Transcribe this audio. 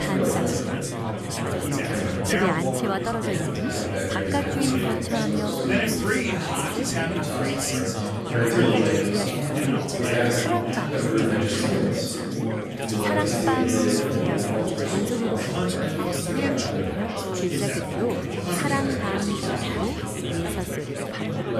한자입니다. 다시 말해서, 집에 안체와 떨어져 있는 바깥 주인이 거쳐 하며 손님을 대접하는 곳을 가리킵니다. 여기서 한 가지 주의하실 것은 사랑방의 발음입니다. 사랑방이라고 된소리로 발음하는 분들도 있는 것 같은데요. 글자 그대로 사랑방이라고 예사소리로 발음하는